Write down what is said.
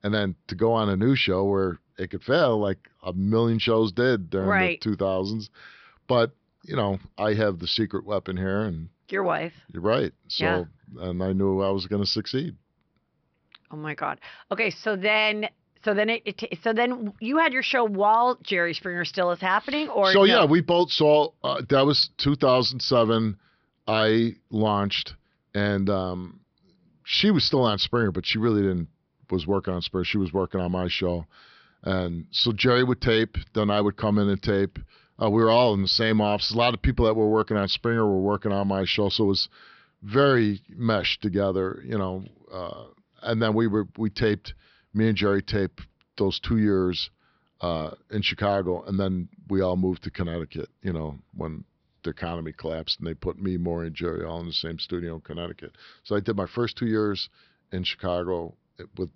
and then to go on a new show where it could fail like a million shows did during right. the 2000s but you know i have the secret weapon here and your wife you're right so yeah. and i knew i was going to succeed oh my god okay so then so then it, it so then you had your show while jerry springer still is happening or so no. yeah we both saw uh, that was 2007 i launched and um, she was still on Springer, but she really didn't was working on Springer. She was working on my show, and so Jerry would tape, then I would come in and tape. Uh, we were all in the same office. A lot of people that were working on Springer were working on my show, so it was very meshed together, you know. Uh, and then we were we taped me and Jerry taped those two years uh, in Chicago, and then we all moved to Connecticut, you know when economy collapsed and they put me, Maury and Jerry all in the same studio in Connecticut so I did my first two years in Chicago with